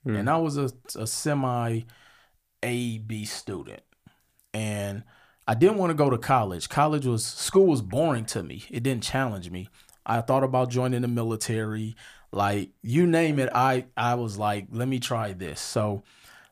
mm. and I was a, a semi A B student. And I didn't want to go to college. College was school was boring to me. It didn't challenge me. I thought about joining the military. Like, you name it, I, I was like, let me try this. So